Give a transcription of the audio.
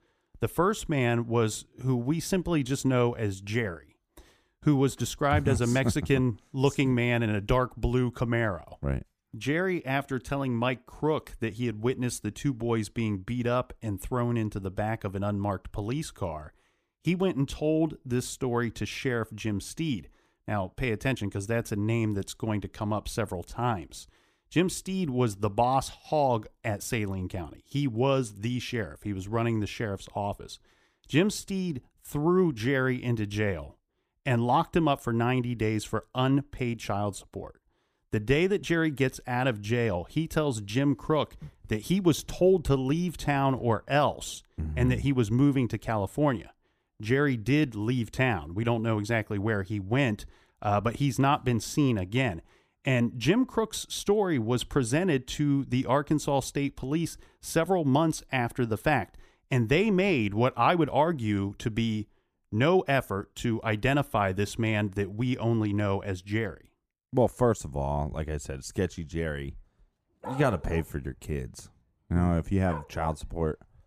The first man was who we simply just know as Jerry, who was described yes. as a Mexican looking man in a dark blue Camaro. Right. Jerry, after telling Mike Crook that he had witnessed the two boys being beat up and thrown into the back of an unmarked police car, he went and told this story to Sheriff Jim Steed. Now, pay attention because that's a name that's going to come up several times. Jim Steed was the boss hog at Saline County, he was the sheriff. He was running the sheriff's office. Jim Steed threw Jerry into jail and locked him up for 90 days for unpaid child support. The day that Jerry gets out of jail, he tells Jim Crook that he was told to leave town or else, mm-hmm. and that he was moving to California. Jerry did leave town. We don't know exactly where he went, uh, but he's not been seen again. And Jim Crook's story was presented to the Arkansas State Police several months after the fact. And they made what I would argue to be no effort to identify this man that we only know as Jerry. Well, first of all, like I said, Sketchy Jerry, you gotta pay for your kids. You know, if you have child support,